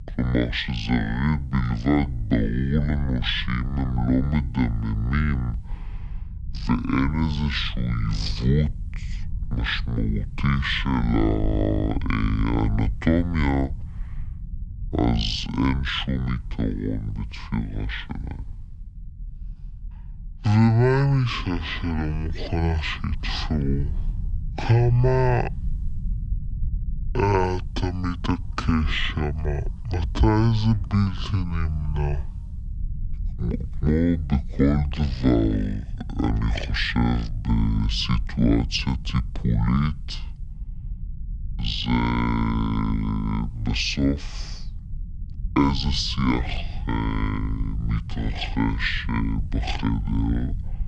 כלומר שזה שזרירית בלבד, ברור לנו שאם הם לא מדממים ואין איזשהו עיוות משמעותי של האנטומיה, אז אין שום יתרון בתפירה שלהם. ומה עם אישה שלא מוכנה שיתפרו? כמה אתה מתעקש שמה? מתי זה בלתי נמנע? כמו בכל דבר, אני חושב בסיטואציה טיפולית, זה בסוף איזה שיח אה, מתרחש אה, בחדר.